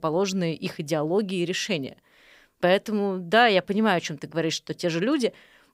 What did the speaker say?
их идеологии и решения. Поэтому, да, я понимаю, о чем ты говоришь, что те же люди.